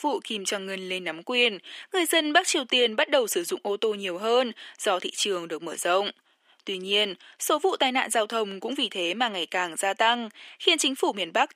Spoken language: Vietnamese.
Kim Jong-un lên nắm quyền, người dân Bắc Triều Tiên bắt đầu sử dụng ô tô nhiều hơn do thị trường được mở rộng. Tuy nhiên, số vụ tai nạn giao thông cũng vì thế mà ngày càng gia tăng, khiến chính phủ miền Bắc